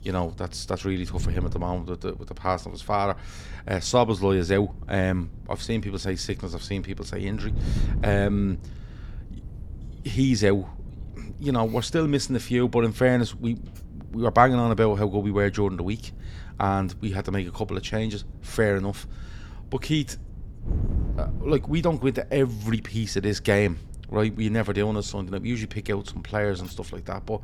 you know, that's that's really tough for him at the moment with the, with the passing of his father. lawyer lawyer's out. I've seen people say sickness. I've seen people say injury. Um, He's out. You know, we're still missing a few, but in fairness, we we were banging on about how good we were during the week, and we had to make a couple of changes. Fair enough. But, Keith, uh, like, we don't go into every piece of this game, right? We never do, night. we usually pick out some players and stuff like that, but